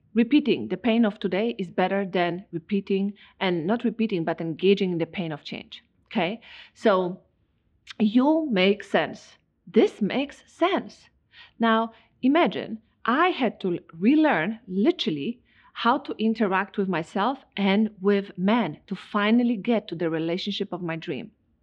Repeating the pain of today is better than repeating and not repeating, but engaging in the pain of change. Okay. So you make sense. This makes sense. Now imagine I had to relearn literally how to interact with myself and with men to finally get to the relationship of my dream,